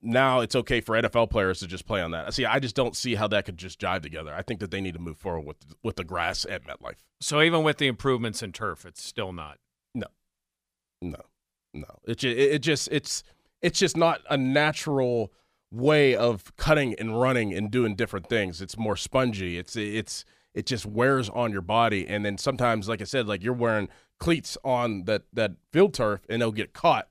now it's okay for NFL players to just play on that. See, I just don't see how that could just jive together. I think that they need to move forward with with the grass at MetLife. So even with the improvements in turf, it's still not. No, no, no. It it, it just it's it's just not a natural way of cutting and running and doing different things it's more spongy it's it's it just wears on your body and then sometimes like I said like you're wearing cleats on that, that field turf and they'll get caught